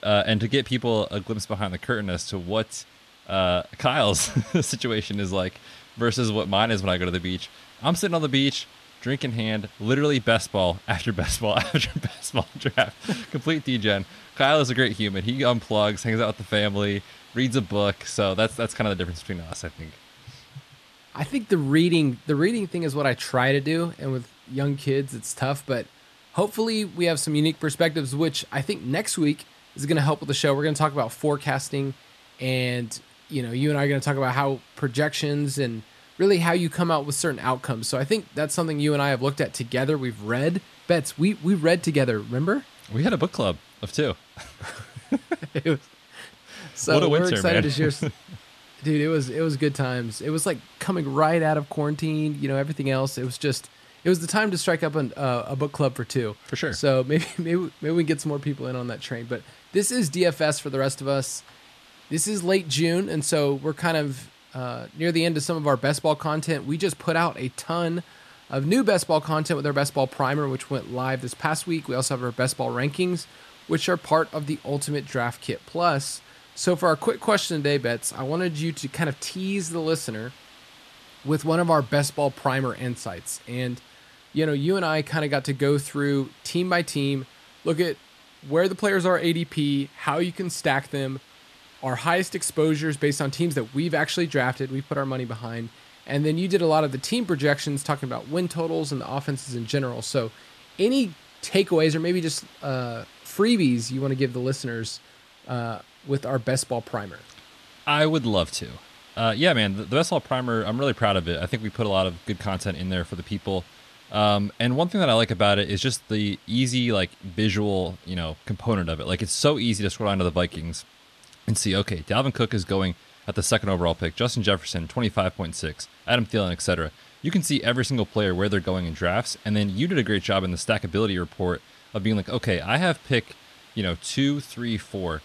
and to get people a glimpse behind the curtain as to what uh, kyle's situation is like versus what mine is when i go to the beach i'm sitting on the beach drink in hand literally best ball after best ball after best ball draft complete dgen kyle is a great human he unplugs hangs out with the family reads a book so that's, that's kind of the difference between us i think i think the reading the reading thing is what i try to do and with young kids it's tough but hopefully we have some unique perspectives which i think next week is going to help with the show we're going to talk about forecasting and you know you and i are going to talk about how projections and really how you come out with certain outcomes so i think that's something you and i have looked at together we've read bets we we read together remember we had a book club of two so what a winter, we're excited as your dude it was it was good times it was like coming right out of quarantine you know everything else it was just it was the time to strike up an, uh, a book club for two for sure so maybe maybe maybe we can get some more people in on that train but this is dfs for the rest of us this is late june and so we're kind of uh, near the end of some of our best ball content we just put out a ton of new best ball content with our best ball primer which went live this past week we also have our best ball rankings which are part of the ultimate draft kit plus so, for our quick question today, Bets, I wanted you to kind of tease the listener with one of our best ball primer insights. And, you know, you and I kind of got to go through team by team, look at where the players are ADP, how you can stack them, our highest exposures based on teams that we've actually drafted, we've put our money behind. And then you did a lot of the team projections, talking about win totals and the offenses in general. So, any takeaways or maybe just uh, freebies you want to give the listeners? Uh, with our best ball primer, I would love to. Uh, yeah, man, the, the best ball primer. I'm really proud of it. I think we put a lot of good content in there for the people. Um, and one thing that I like about it is just the easy, like visual, you know, component of it. Like it's so easy to scroll onto the Vikings and see. Okay, Dalvin Cook is going at the second overall pick. Justin Jefferson, twenty five point six. Adam Thielen, etc. You can see every single player where they're going in drafts. And then you did a great job in the stackability report of being like, okay, I have pick, you know, two, three, four.